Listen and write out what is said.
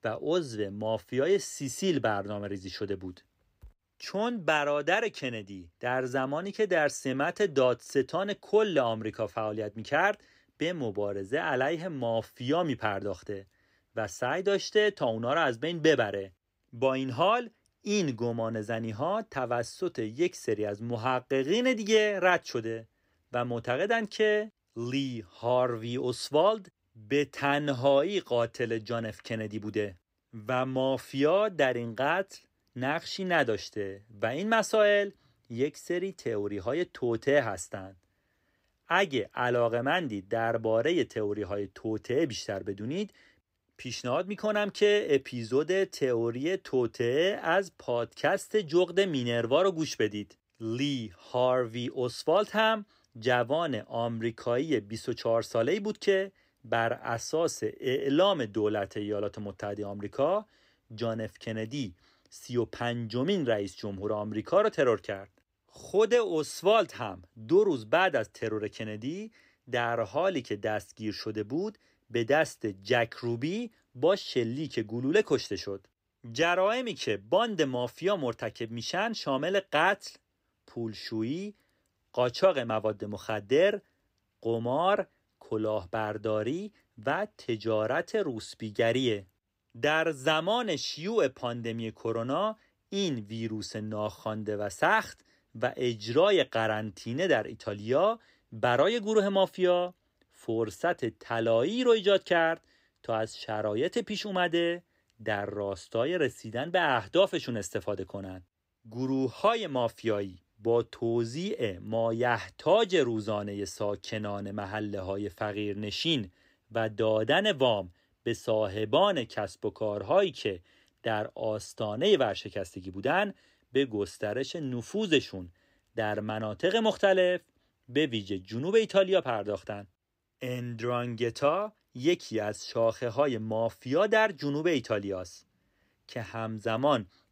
و عضو مافیای سیسیل برنامه ریزی شده بود چون برادر کندی در زمانی که در سمت دادستان کل آمریکا فعالیت می کرد به مبارزه علیه مافیا می پرداخته و سعی داشته تا اونا را از بین ببره با این حال این گمانزنی ها توسط یک سری از محققین دیگه رد شده و معتقدند که لی هاروی اوسوالد به تنهایی قاتل جانف کندی بوده و مافیا در این قتل نقشی نداشته و این مسائل یک سری تئوری های توته هستند اگه علاقه مندی درباره تئوری های توته بیشتر بدونید پیشنهاد می که اپیزود تئوری توته از پادکست جغد مینروا رو گوش بدید لی هاروی اسوالت هم جوان آمریکایی 24 ساله بود که بر اساس اعلام دولت ایالات متحده آمریکا جانف کندی سی و پنجمین رئیس جمهور آمریکا را ترور کرد خود اسوالت هم دو روز بعد از ترور کندی در حالی که دستگیر شده بود به دست جک روبی با شلیک گلوله کشته شد جرائمی که باند مافیا مرتکب میشن شامل قتل، پولشویی، قاچاق مواد مخدر، قمار، کلاهبرداری و تجارت روسبیگریه در زمان شیوع پاندمی کرونا این ویروس ناخوانده و سخت و اجرای قرنطینه در ایتالیا برای گروه مافیا فرصت طلایی رو ایجاد کرد تا از شرایط پیش اومده در راستای رسیدن به اهدافشون استفاده کنند گروه های مافیایی با توزیع مایحتاج روزانه ساکنان محله های فقیرنشین و دادن وام به صاحبان کسب و کارهایی که در آستانه ورشکستگی بودن به گسترش نفوذشون در مناطق مختلف به ویژه جنوب ایتالیا پرداختند. اندرانگتا یکی از شاخه های مافیا در جنوب ایتالیا است که همزمان